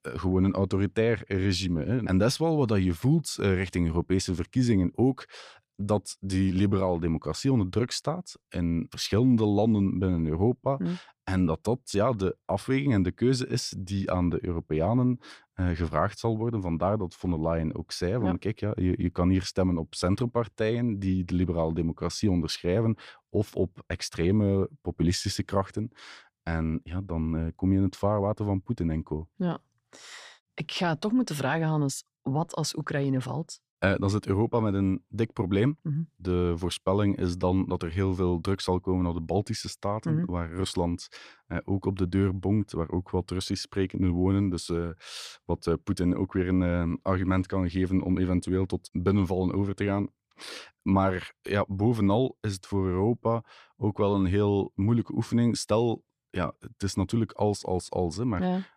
gewoon een autoritair regime. Hè. En dat is wel wat je voelt uh, richting Europese verkiezingen ook. Dat die liberale democratie onder druk staat in verschillende landen binnen Europa. Nee. En dat dat ja, de afweging en de keuze is die aan de Europeanen eh, gevraagd zal worden. Vandaar dat von der Leyen ook zei: van, ja. kijk, ja, je, je kan hier stemmen op centrumpartijen die de liberale democratie onderschrijven, of op extreme populistische krachten. En ja, dan eh, kom je in het vaarwater van Poetin en Co. Ja. Ik ga toch moeten vragen, Hannes, wat als Oekraïne valt? Uh, dan zit Europa met een dik probleem. Mm-hmm. De voorspelling is dan dat er heel veel druk zal komen naar de Baltische Staten, mm-hmm. waar Rusland uh, ook op de deur bonkt, waar ook wat Russisch sprekenden wonen. Dus uh, wat uh, Poetin ook weer een uh, argument kan geven om eventueel tot binnenvallen over te gaan. Maar ja, bovenal is het voor Europa ook wel een heel moeilijke oefening. Stel, ja, het is natuurlijk als, als, als, hè, maar ja.